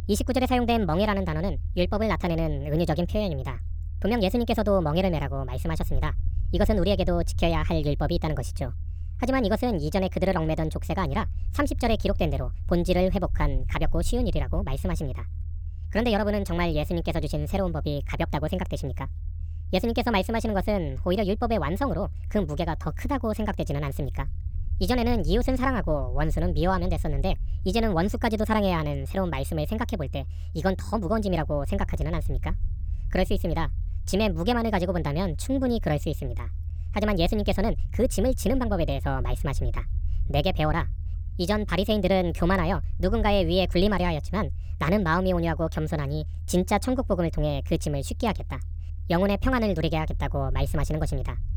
29절에 사용된 멍해라는 단어는 율법을 나타내는 은유적인 표현입니다. 분명 예수님께서도 멍해를 매라고 말씀하셨습니다. 이것은 우리에게도 지켜야 할 율법이 있다는 것이죠. 하지만 이것은 이전에 그들을 얽매던 족쇄가 아니라 30절에 기록된 대로 본질을 회복한 가볍고 쉬운 일이라고 말씀하십니다. 그런데 여러분은 정말 예수님께서 주신 새로운 법이 가볍다고 생각되십니까? 예수님께서 말씀하시는 것은 오히려 율법의 완성으로 그 무게가 더 크다고 생각되지는 않습니까? 이전에는 이웃은 사랑하고 원수는 미워하면 됐었는데, 이제는 원수까지도 사랑해야 하는 새로운 말씀을 생각해 볼 때, 이건 더 무거운 짐이라고 생각하지는 않습니까? 그럴 수 있습니다. 짐의 무게만을 가지고 본다면 충분히 그럴 수 있습니다. 하지만 예수님께서는 그 짐을 지는 방법에 대해서 말씀하십니다. "내게 배워라. 이전 바리새인들은 교만하여 누군가의 위에 군림하려 하였지만, 나는 마음이 온유하고 겸손하니 진짜 천국복음을 통해 그 짐을 쉽게 하겠다. 영혼의 평안을 누리게 하겠다고 말씀하시는 것입니다."